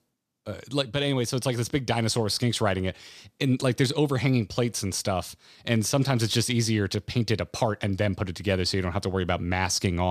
uh, like, but anyway, so it's like this big dinosaur skinks riding it, and like there's overhanging plates and stuff. And sometimes it's just easier to paint it apart and then put it together, so you don't have to worry about masking